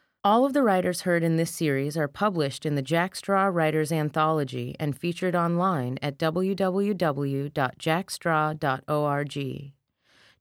all of the writers heard in this series are published in the jack straw writers anthology and featured online at www.jackstraw.org